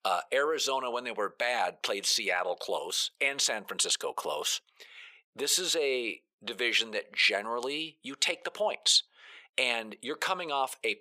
Uh, Arizona, when they were bad, played Seattle Close and San Francisco Close. This is a division that generally you take the points and you're coming off a